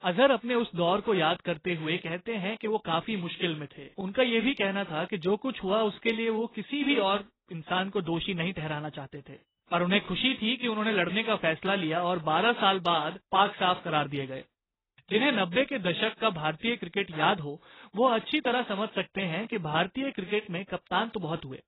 अजहर अपने उस दौर को याद करते हुए कहते हैं कि वो काफ़ी मुश्किल में थे उनका यह भी कहना था कि जो कुछ हुआ उसके लिए वो किसी भी और इंसान को दोषी नहीं ठहराना चाहते थे और उन्हें खुशी थी कि उन्होंने लड़ने का फैसला लिया और 12 साल बाद पाक साफ करार दिए गए जिन्हें नब्बे के दशक का भारतीय क्रिकेट याद हो वो अच्छी तरह समझ सकते हैं कि भारतीय क्रिकेट में कप्तान तो बहुत हुए